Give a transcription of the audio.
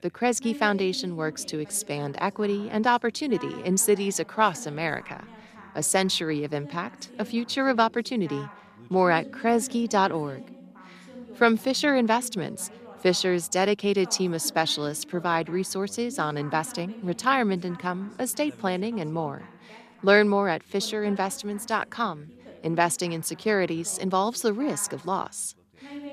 the Kresge Foundation works to expand equity and opportunity in cities across America. A century of impact, a future of opportunity more at kresge.org from fisher investments fisher's dedicated team of specialists provide resources on investing retirement income estate planning and more learn more at fisherinvestments.com investing in securities involves the risk of loss